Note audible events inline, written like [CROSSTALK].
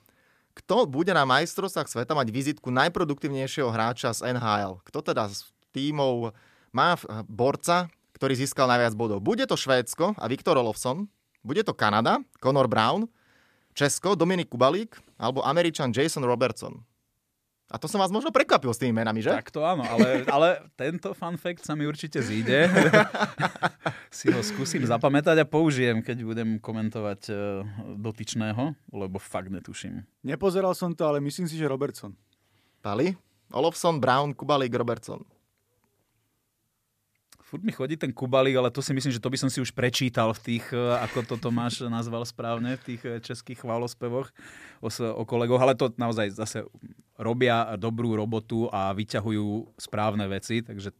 Kto bude na majstrovstvách sveta mať vizitku najproduktívnejšieho hráča z NHL? Kto teda s týmov má borca, ktorý získal najviac bodov? Bude to Švédsko a Viktor Olovson, Bude to Kanada, Conor Brown? Česko, Dominik Kubalík? Alebo Američan Jason Robertson? A to som vás možno prekvapil s tými menami, že? Tak to áno, ale, ale tento fun fact sa mi určite zíde. [LAUGHS] si ho skúsim zapamätať a použijem, keď budem komentovať dotyčného, lebo fakt netuším. Nepozeral som to, ale myslím si, že Robertson. Pali? Olofson, Brown, Kubalík, Robertson. Furt mi chodí ten Kubalik, ale to si myslím, že to by som si už prečítal v tých, ako to Tomáš [LAUGHS] nazval správne, v tých českých chválospevoch o, s- o kolegoch. Ale to naozaj zase robia dobrú robotu a vyťahujú správne veci, takže